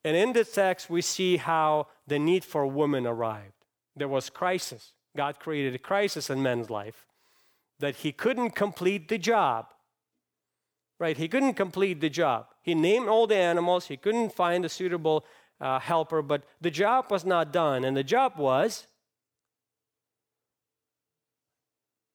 and in the text, we see how the need for women arrived. There was crisis. God created a crisis in men's life that he couldn't complete the job, right? He couldn't complete the job. He named all the animals, he couldn't find a suitable uh, helper, but the job was not done, and the job was